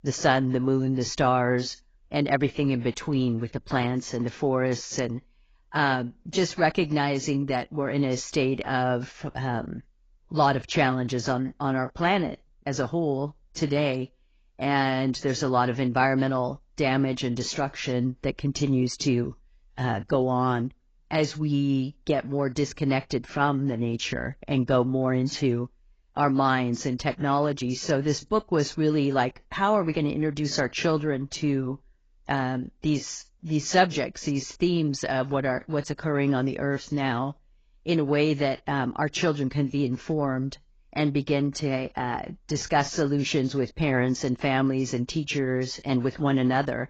the sun, the moon, the stars. And everything in between, with the plants and the forests, and um, just recognizing that we're in a state of a um, lot of challenges on on our planet as a whole today. And there's a lot of environmental damage and destruction that continues to uh, go on as we get more disconnected from the nature and go more into our minds and technology. So this book was really like, how are we going to introduce our children to um, these these subjects these themes of what are what's occurring on the earth now, in a way that um, our children can be informed and begin to uh, discuss solutions with parents and families and teachers and with one another,